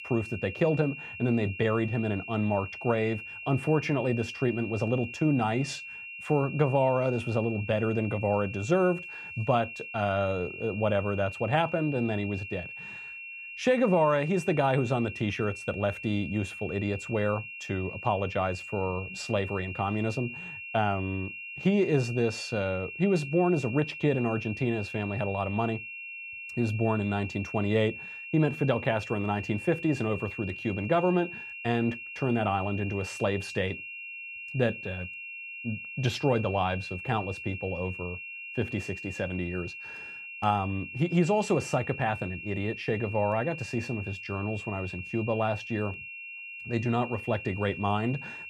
proof that they killed him, and then they buried him in an unmarked grave. Unfortunately, this treatment was a little too nice for Guevara. This was a little better than Guevara deserved, but uh, whatever, that's what happened, and then he was dead. Che Guevara. He's the guy who's on the T-shirts that lefty, useful idiots wear to apologize for slavery and communism. Um, he is this. Uh, he was born as a rich kid in Argentina. His family had a lot of money. He was born in 1928. He met Fidel Castro in the 1950s and overthrew the Cuban government and turned that island into a slave state that uh, destroyed the lives of countless people over 50, 60, 70 years. Um, he, he's also a psychopath and an idiot, Che Guevara. I got to see some of his journals when I was in Cuba last year. They do not reflect a great mind.